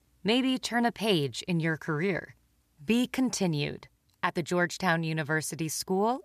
Maybe turn a page in your career? Be continued at the Georgetown University School